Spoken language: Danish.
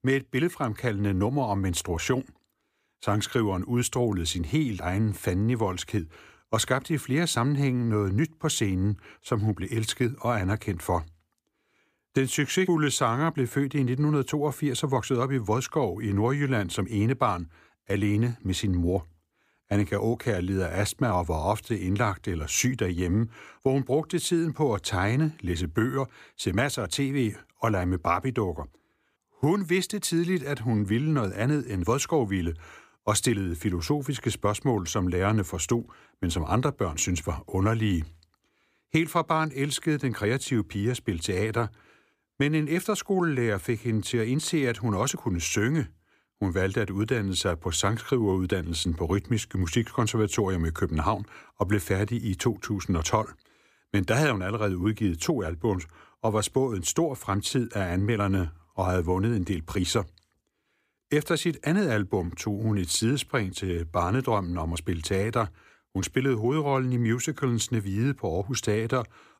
med et billedfremkaldende nummer om menstruation, Sangskriveren udstrålede sin helt egen fandnivoldskhed og skabte i flere sammenhænge noget nyt på scenen, som hun blev elsket og anerkendt for. Den succesfulde sanger blev født i 1982 og voksede op i Vodskov i Nordjylland som enebarn, alene med sin mor. Annika Åkær lider astma og var ofte indlagt eller syg derhjemme, hvor hun brugte tiden på at tegne, læse bøger, se masser af tv og lege med barbidukker. Hun vidste tidligt, at hun ville noget andet end Vodskov ville, og stillede filosofiske spørgsmål, som lærerne forstod, men som andre børn synes var underlige. Helt fra barn elskede den kreative pige at teater, men en efterskolelærer fik hende til at indse, at hun også kunne synge. Hun valgte at uddanne sig på sangskriveruddannelsen på Rytmisk Musikkonservatorium i København og blev færdig i 2012. Men der havde hun allerede udgivet to albums og var spået en stor fremtid af anmelderne og havde vundet en del priser. Efter sit andet album tog hun et sidespring til barnedrømmen om at spille teater. Hun spillede hovedrollen i musicalen Snevide på Aarhus Teater